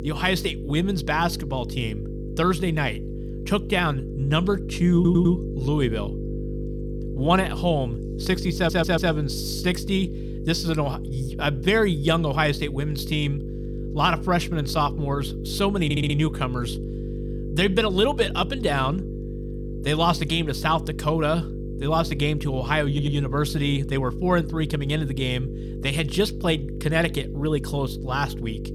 The Ohio State women's basketball team Thursday night took down number two Louisville. One at home, 67 60. This is an, a very young Ohio State women's team. A lot of freshmen and sophomores, so many newcomers. They've been a little bit up and down. They lost a game to South Dakota they lost a game to ohio university they were four and three coming into the game they had just played connecticut really close last week